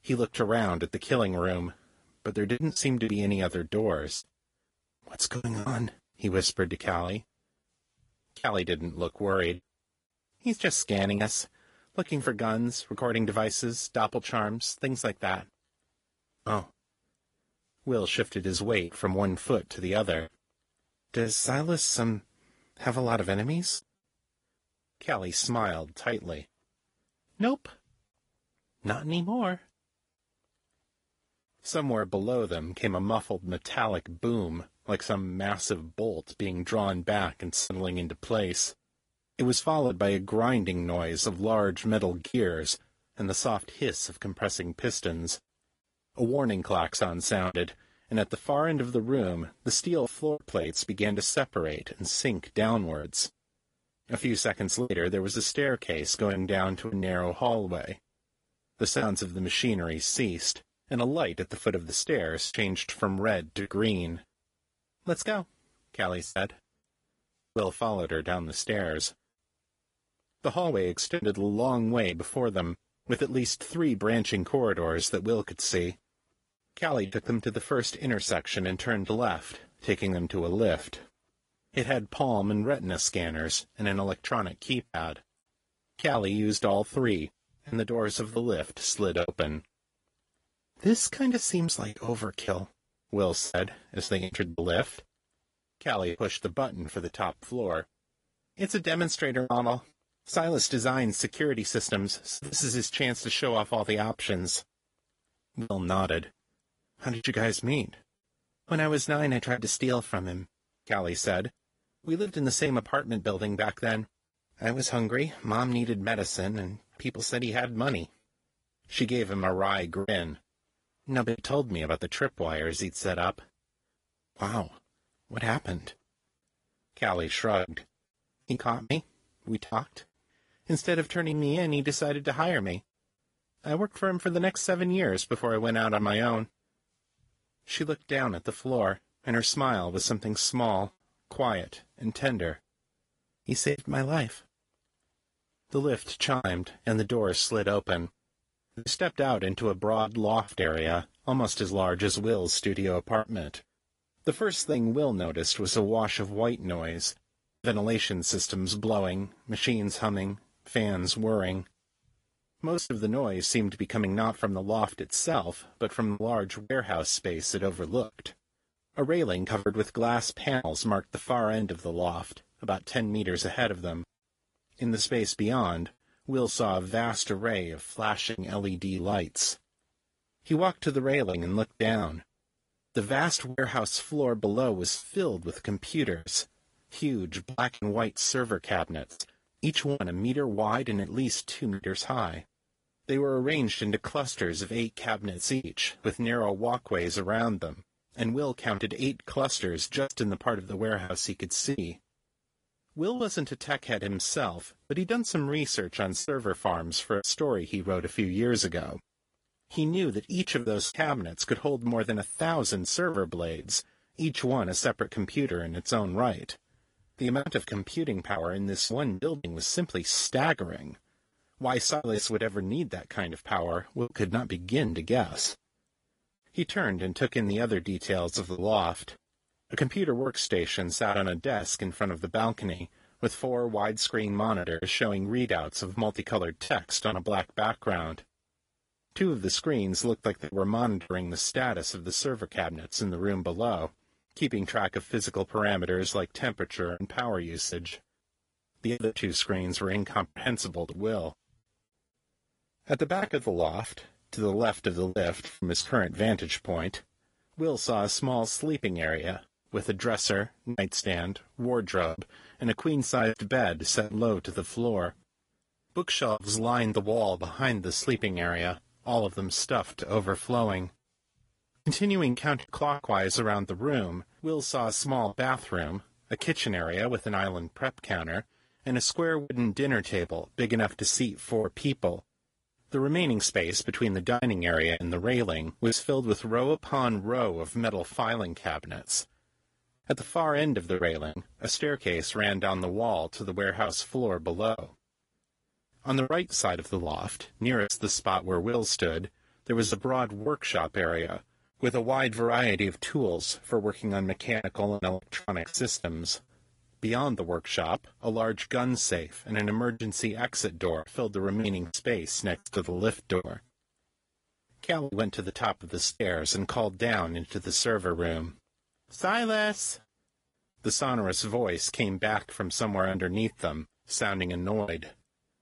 He looked around at the killing room, but there didn't seem to be any other doors. What's going on? he whispered to Callie. Callie didn't look worried. He's just scanning us looking for guns recording devices doppel charms things like that oh will shifted his weight from one foot to the other does silas um have a lot of enemies. callie smiled tightly nope not any more somewhere below them came a muffled metallic boom like some massive bolt being drawn back and settling into place it was followed by a grinding noise of large metal gears and the soft hiss of compressing pistons. a warning klaxon sounded, and at the far end of the room the steel floor plates began to separate and sink downwards. a few seconds later there was a staircase going down to a narrow hallway. the sounds of the machinery ceased, and a light at the foot of the stairs changed from red to green. "let's go," callie said. will followed her down the stairs. The hallway extended a long way before them, with at least three branching corridors that Will could see. Callie took them to the first intersection and turned left, taking them to a lift. It had palm and retina scanners and an electronic keypad. Callie used all three, and the doors of the lift slid open. This kinda seems like overkill, Will said, as they entered the lift. Callie pushed the button for the top floor. It's a demonstrator model. Silas designed security systems, so this is his chance to show off all the options. Will nodded. How did you guys meet? When I was nine I tried to steal from him, Callie said. We lived in the same apartment building back then. I was hungry, Mom needed medicine, and people said he had money. She gave him a wry grin. Nobody told me about the tripwires he'd set up. Wow. What happened? Callie shrugged. He caught me? We talked. Instead of turning me in, he decided to hire me. I worked for him for the next seven years before I went out on my own. She looked down at the floor, and her smile was something small, quiet, and tender. He saved my life. The lift chimed, and the door slid open. They stepped out into a broad loft area, almost as large as Will's studio apartment. The first thing Will noticed was a wash of white noise ventilation systems blowing, machines humming. Fans whirring. Most of the noise seemed to be coming not from the loft itself, but from the large warehouse space it overlooked. A railing covered with glass panels marked the far end of the loft, about ten meters ahead of them. In the space beyond, Will saw a vast array of flashing LED lights. He walked to the railing and looked down. The vast warehouse floor below was filled with computers, huge black and white server cabinets. Each one a meter wide and at least two meters high. They were arranged into clusters of eight cabinets each, with narrow walkways around them, and Will counted eight clusters just in the part of the warehouse he could see. Will wasn't a tech head himself, but he'd done some research on server farms for a story he wrote a few years ago. He knew that each of those cabinets could hold more than a thousand server blades, each one a separate computer in its own right. The amount of computing power in this one building was simply staggering. Why Silas would ever need that kind of power, Will could not begin to guess. He turned and took in the other details of the loft. A computer workstation sat on a desk in front of the balcony, with four widescreen monitors showing readouts of multicolored text on a black background. Two of the screens looked like they were monitoring the status of the server cabinets in the room below. Keeping track of physical parameters like temperature and power usage. The other two screens were incomprehensible to Will. At the back of the loft, to the left of the lift from his current vantage point, Will saw a small sleeping area with a dresser, nightstand, wardrobe, and a queen sized bed set low to the floor. Bookshelves lined the wall behind the sleeping area, all of them stuffed to overflowing. Continuing counterclockwise around the room, Will saw a small bathroom, a kitchen area with an island prep counter, and a square wooden dinner table big enough to seat four people. The remaining space between the dining area and the railing was filled with row upon row of metal filing cabinets. At the far end of the railing, a staircase ran down the wall to the warehouse floor below. On the right side of the loft, nearest the spot where Will stood, there was a broad workshop area. With a wide variety of tools for working on mechanical and electronic systems. Beyond the workshop, a large gun safe and an emergency exit door filled the remaining space next to the lift door. Callie went to the top of the stairs and called down into the server room, Silas! The sonorous voice came back from somewhere underneath them, sounding annoyed.